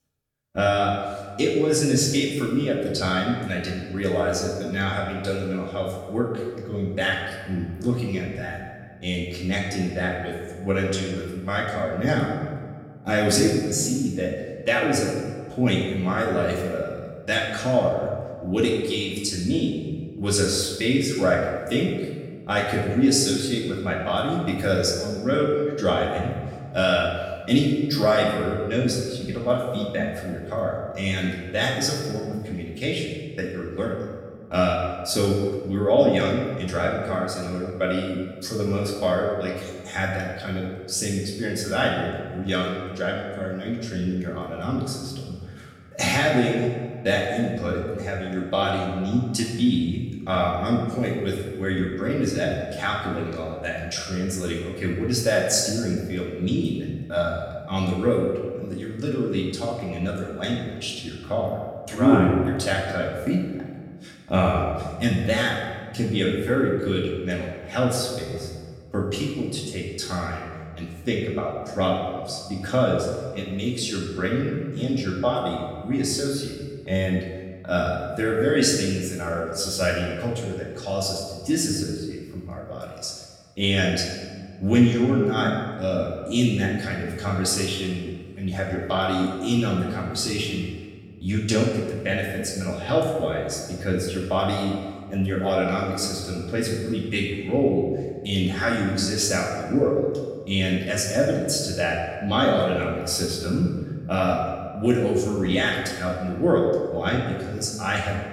uh, it was an escape for me at the time, and I didn't realize it. But now, having done the mental health work, going back and looking at that, and connecting that with what I'm doing with my car now, I was able to see that that was a Point in my life at a that car. What it gave to me was a space where I could think, I could reassociate with my body because on the road when you're driving, uh, any driver knows this. You get a lot of feedback from your car, and that is a form of communication that you're learning. Uh, so. We were all young and driving cars. I know everybody, for the most part, like had that kind of same experience that I did. You're young, you're driving your car. And now you're training your autonomic system, having that input and having your body need to be uh, on point with where your brain is at and calculating all of that and translating. OK, what does that steering feel mean uh, on the road? And you're literally talking another language to your car through right. your tactile feedback. Um, and that can be a very good mental health space for people to take time and think about problems because it makes your brain and your body reassociate. And uh, there are various things in our society and culture that cause us to disassociate from our bodies. And when you're not uh, in that kind of conversation and you have your body in on the conversation, you don't get the benefits mental health wise because your body and your autonomic system plays a really big role in how you exist out in the world and as evidence to that my autonomic system uh, would overreact out in the world why because i had